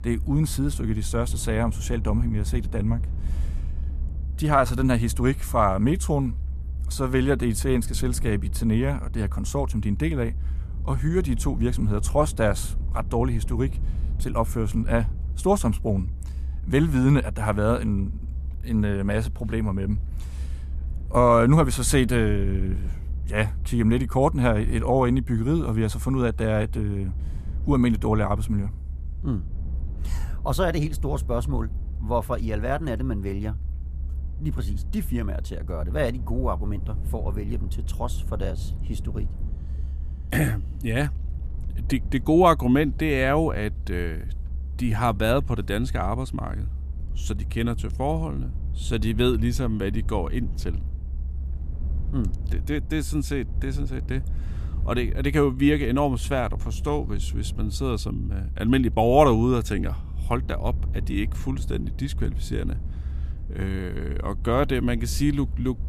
det er uden sidestykke de største sager om social dumping, vi har set i Danmark. De har altså den her historik fra metron. så vælger det italienske selskab i og det her konsortium, de er en del af, og hyre de to virksomheder, trods deres ret dårlige historik, til opførelsen af Storstrømsbroen. Velvidende, at der har været en, en, masse problemer med dem. Og nu har vi så set, ja, kigge lidt i korten her, et år inde i byggeriet, og vi har så fundet ud af, at der er et øh, uh, dårligt arbejdsmiljø. Mm. Og så er det helt stort spørgsmål, hvorfor i alverden er det man vælger lige præcis de firmaer til at gøre det. Hvad er de gode argumenter for at vælge dem til trods for deres historik? Ja, det, det gode argument det er jo, at øh, de har været på det danske arbejdsmarked, så de kender til forholdene, så de ved ligesom hvad de går ind til. Mm. Det, det, det er sådan set, det, er sådan set det. Og det, og det kan jo virke enormt svært at forstå, hvis, hvis man sidder som øh, almindelig borger derude og tænker hold da op, at de ikke fuldstændig diskvalificerende og øh, gøre det. Man kan sige log- log-